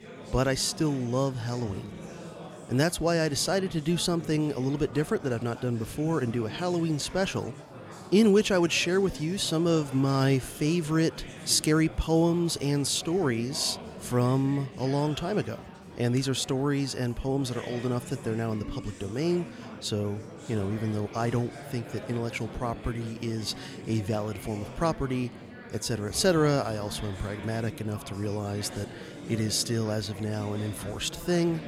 but I still love Halloween. And that's why I decided to do something a little bit different that I've not done before and do a Halloween special in which I would share with you some of my favorite scary poems and stories from a long time ago and these are stories and poems that are old enough that they're now in the public domain so you know even though i don't think that intellectual property is a valid form of property etc cetera, etc cetera, i also am pragmatic enough to realize that it is still as of now an enforced thing